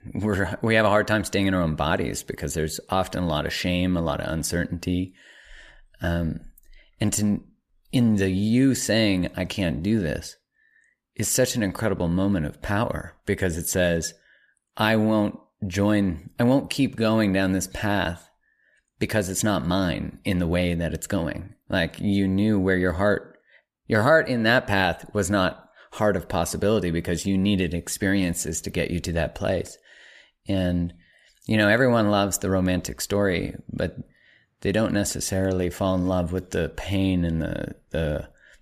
we're we have a hard time staying in our own bodies because there's often a lot of shame, a lot of uncertainty, um, and to in the you saying I can't do this is such an incredible moment of power because it says I won't join, I won't keep going down this path because it's not mine in the way that it's going. Like you knew where your heart, your heart in that path was not heart of possibility because you needed experiences to get you to that place. And, you know, everyone loves the romantic story, but they don't necessarily fall in love with the pain and the, the